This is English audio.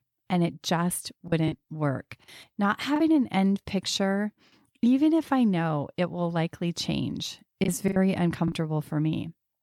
And it just wouldn't work. Not having an end picture, even if I know it will likely change, is very uncomfortable for me.